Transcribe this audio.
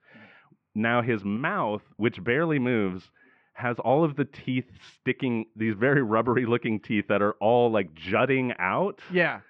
Now his mouth, which barely moves, has all of the teeth sticking, these very rubbery looking teeth that are all like jutting out. Yeah.